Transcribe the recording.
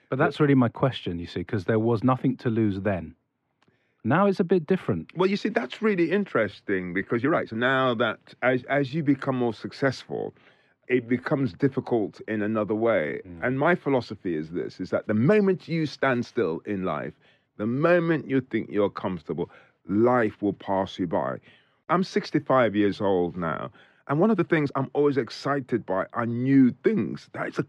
but that's really my question you see because there was nothing to lose then now it's a bit different well you see that's really interesting because you're right so now that as, as you become more successful it becomes difficult in another way mm. and my philosophy is this is that the moment you stand still in life the moment you think you're comfortable life will pass you by i'm 65 years old now and one of the things i'm always excited by are new things that's a